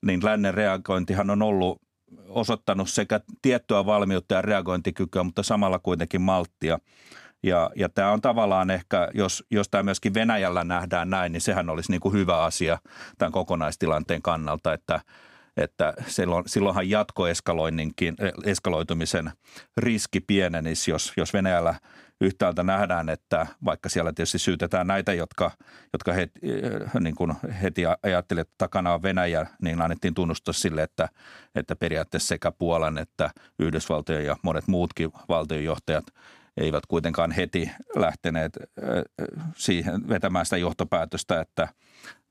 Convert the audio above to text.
niin lännen reagointihan on ollut osoittanut sekä tiettyä valmiutta ja reagointikykyä, mutta samalla kuitenkin malttia. Ja, ja tämä on tavallaan ehkä, jos, jos tämä myöskin Venäjällä nähdään näin, niin sehän olisi niin kuin hyvä asia tämän kokonaistilanteen kannalta, että että silloin, silloinhan jatkoeskaloinninkin, eskaloitumisen riski pienenisi, jos, jos Venäjällä yhtäältä nähdään, että vaikka siellä tietysti syytetään näitä, jotka, jotka heti, niin heti ajattelivat, että takana on Venäjä, niin annettiin tunnustaa sille, että, että periaatteessa sekä Puolan että Yhdysvaltojen ja monet muutkin valtionjohtajat eivät kuitenkaan heti lähteneet siihen vetämään sitä johtopäätöstä, että,